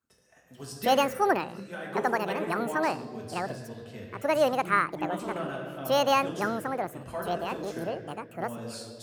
죄에 대한 소문을. 어떤 번역에는 명성을이라고 돼 있죠. 두 가지 의미가 다 있다고 생각합니다. 주에 대한 명성을 들었습니다. 주에 대한 이 일을 내가 들었습니다.